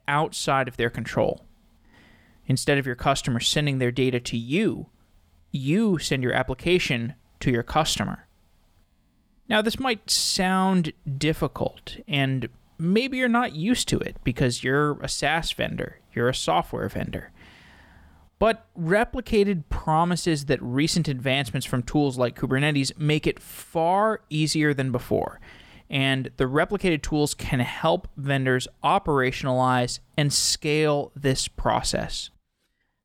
outside of their control. Instead of your customers sending their data to you, you send your application to your customer. Now, this might sound difficult and maybe you're not used to it because you're a SaaS vendor, you're a software vendor. But replicated promises that recent advancements from tools like Kubernetes make it far easier than before. And the replicated tools can help vendors operationalize and scale this process.